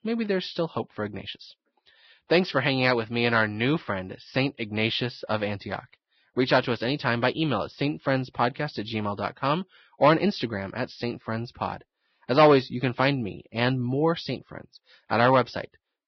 maybe there's still hope for Ignatius. Thanks for hanging out with me and our new friend, Saint Ignatius of Antioch. Reach out to us anytime by email at saintfriendspodcast@gmail.com at or on Instagram at saintfriendspod. As always, you can find me and more saint friends at our website,